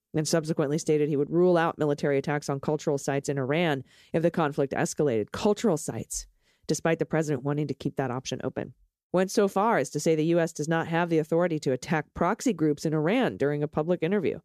and subsequently stated he would rule out military attacks on cultural sites in Iran if the conflict escalated. Cultural sites, despite the president wanting to keep that option open, went so far as to say the U.S. does not have the authority to attack proxy groups in Iran during a public interview.